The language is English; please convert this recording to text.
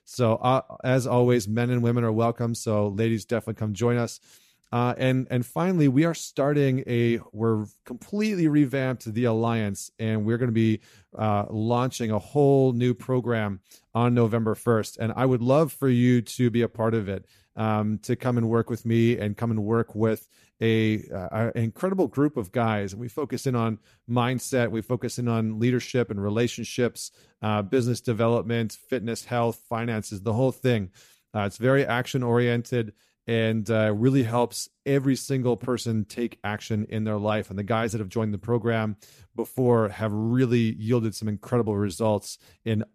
So, uh, as always, men and women are welcome. So, ladies, definitely come join us. Uh, and, and finally, we are starting a, we're completely revamped the alliance, and we're going to be uh, launching a whole new program on November 1st. And I would love for you to be a part of it, um, to come and work with me and come and work with a uh, an incredible group of guys. And we focus in on mindset, we focus in on leadership and relationships, uh, business development, fitness, health, finances, the whole thing. Uh, it's very action oriented. And uh, really helps every single person take action in their life. And the guys that have joined the program before have really yielded some incredible results in